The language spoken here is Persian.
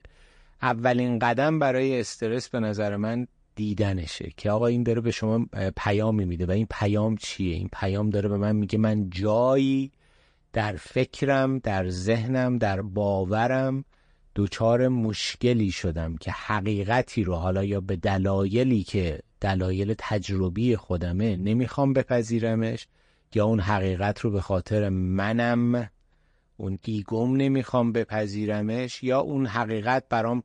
اولین قدم برای استرس به نظر من دیدنشه که آقا این داره به شما پیامی میده و این پیام چیه این پیام داره به من میگه من جایی در فکرم در ذهنم در باورم دوچار مشکلی شدم که حقیقتی رو حالا یا به دلایلی که دلایل تجربی خودمه نمیخوام بپذیرمش یا اون حقیقت رو به خاطر منم اون ایگوم نمیخوام بپذیرمش یا اون حقیقت برام